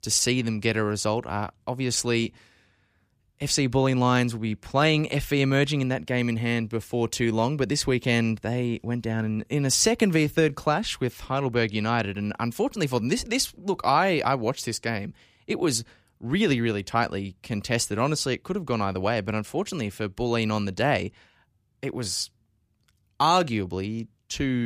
to see them get a result. Uh, obviously, FC Bowling Lions will be playing FV Emerging in that game in hand before too long. But this weekend, they went down in, in a second v third clash with Heidelberg United, and unfortunately for them, this, this look, I I watched this game. It was really, really tightly contested. Honestly, it could have gone either way, but unfortunately for Bulleen on the day, it was arguably two